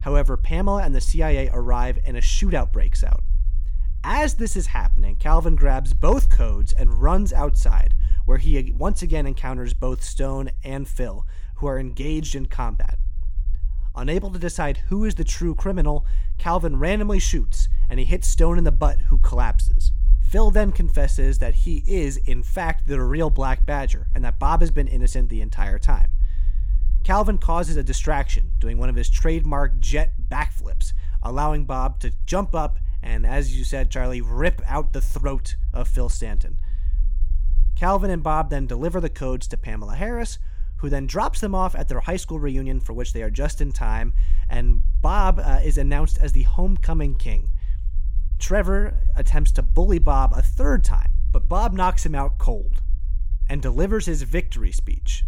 However, Pamela and the CIA arrive and a shootout breaks out. As this is happening, Calvin grabs both codes and runs outside, where he once again encounters both Stone and Phil, who are engaged in combat. Unable to decide who is the true criminal, Calvin randomly shoots and he hits Stone in the butt, who collapses. Phil then confesses that he is, in fact, the real Black Badger and that Bob has been innocent the entire time. Calvin causes a distraction, doing one of his trademark jet backflips, allowing Bob to jump up and, as you said, Charlie, rip out the throat of Phil Stanton. Calvin and Bob then deliver the codes to Pamela Harris. Who then drops them off at their high school reunion for which they are just in time, and Bob uh, is announced as the homecoming king. Trevor attempts to bully Bob a third time, but Bob knocks him out cold and delivers his victory speech,